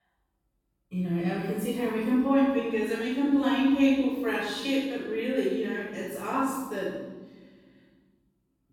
You know, and we can sit here and we can point fingers and we can blame people for our shit, but really, you know, it's us that